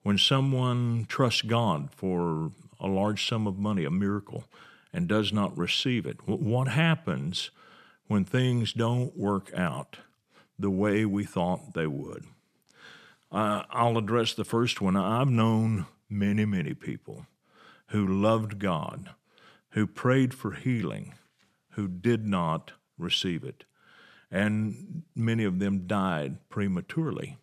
When someone trusts God for a large sum of money, a miracle, and does not receive it? What happens when things don't work out the way we thought they would? Uh, I'll address the first one. I've known Many, many people who loved God, who prayed for healing, who did not receive it. And many of them died prematurely.